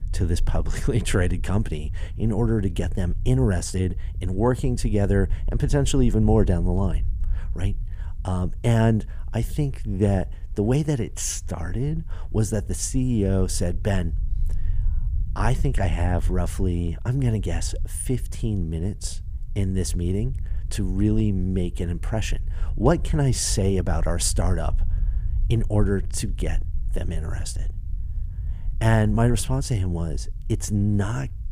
to this publicly traded company in order to get them interested in working together and potentially even more down the line, right? Um, and I think that. The way that it started was that the CEO said, Ben, I think I have roughly, I'm going to guess, 15 minutes in this meeting to really make an impression. What can I say about our startup in order to get them interested? And my response to him was, it's not